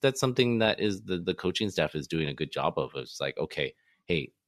that's something that is the the coaching staff is doing a good job of. It's like okay, hey,